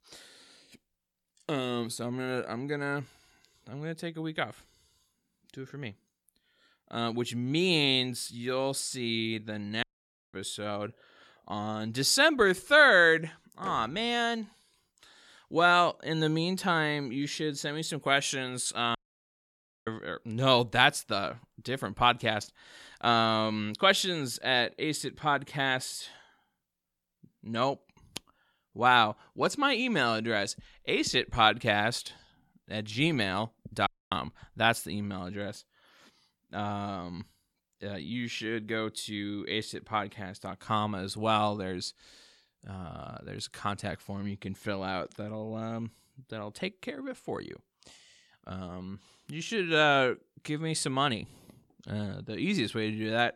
Um, so I'm gonna I'm gonna I'm gonna take a week off. do it for me. Uh, which means you'll see the next episode on December 3rd. Aw, man. Well, in the meantime, you should send me some questions. Uh, Bear. No, that's the different podcast. Um, questions at ACITPodcast. Podcast. Nope. Wow. What's my email address? Podcast at gmail.com. That's the email address. Um, uh, you should go to podcastcom as well. There's. Uh, there's a contact form you can fill out that'll um, that'll take care of it for you. Um, you should uh, give me some money. Uh, the easiest way to do that